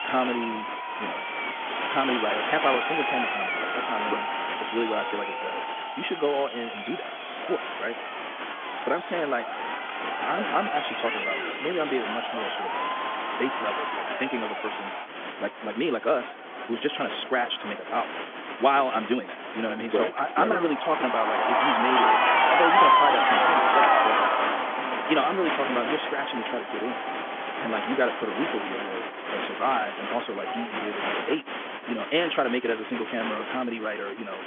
comedy, you know, comedy writer, half hour, single camera comedy writer. That's my lane. Right. That's really what I feel like is best. You should go all in and do that, of course, right? But I'm saying like. I'm I'm actually talking about maybe I'm being a much more sort of like base level, like thinking of a person like like me, like us, who's just trying to scratch to make a dollar. While I'm doing that, do you know what I mean? Right. So I, I'm right, not right, really right. talking about like if you've made it, although you can apply that same thing, I guess. But you know, I'm really talking about you're scratching to try to get in, and like you got to put a roof over your head. And survive and also like eat and be able to go on a date, you know, and try to make it as a single camera comedy writer, you know,